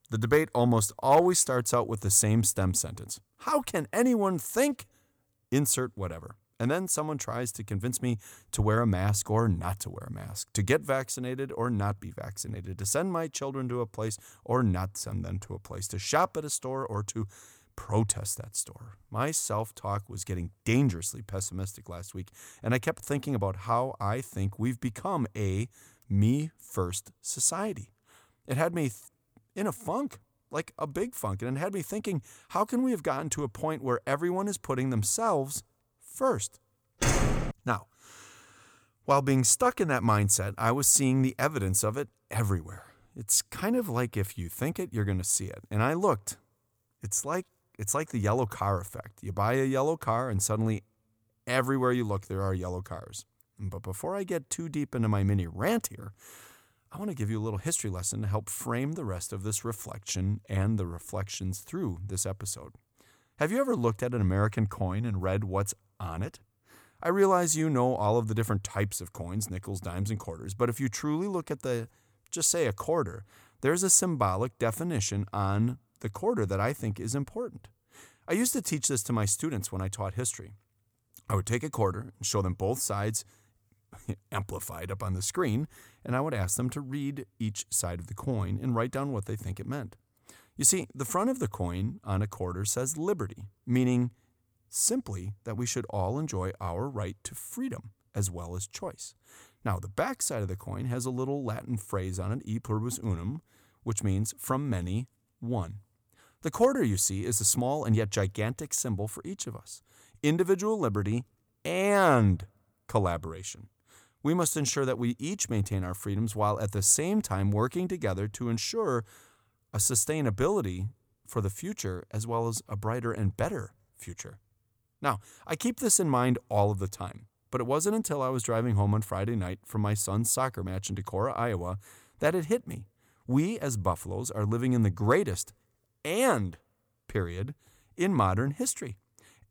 The debate almost always starts out with the same stem sentence How can anyone think? Insert whatever. And then someone tries to convince me to wear a mask or not to wear a mask, to get vaccinated or not be vaccinated, to send my children to a place or not send them to a place, to shop at a store or to protest that store. My self talk was getting dangerously pessimistic last week. And I kept thinking about how I think we've become a me first society. It had me th- in a funk, like a big funk. And it had me thinking, how can we have gotten to a point where everyone is putting themselves first? Now, while being stuck in that mindset, I was seeing the evidence of it everywhere. It's kind of like if you think it, you're going to see it. And I looked. It's like it's like the yellow car effect. You buy a yellow car and suddenly everywhere you look there are yellow cars. But before I get too deep into my mini rant here, I want to give you a little history lesson to help frame the rest of this reflection and the reflections through this episode. Have you ever looked at an American coin and read what's on it? I realize you know all of the different types of coins, nickels, dimes, and quarters, but if you truly look at the, just say a quarter, there's a symbolic definition on the quarter that I think is important. I used to teach this to my students when I taught history. I would take a quarter and show them both sides amplified up on the screen, and I would ask them to read each side of the coin and write down what they think it meant. You see, the front of the coin on a quarter says liberty, meaning simply that we should all enjoy our right to freedom as well as choice. Now, the back side of the coin has a little Latin phrase on it, e pluribus unum, which means from many, one. The quarter you see is a small and yet gigantic symbol for each of us, individual liberty and collaboration. We must ensure that we each maintain our freedoms while at the same time working together to ensure a sustainability for the future as well as a brighter and better future. Now, I keep this in mind all of the time, but it wasn't until I was driving home on Friday night from my son's soccer match in Decorah, Iowa, that it hit me. We, as buffaloes, are living in the greatest and period in modern history.